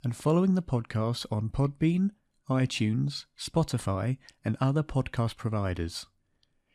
and following the podcast on Podbean, iTunes, Spotify, and other podcast providers.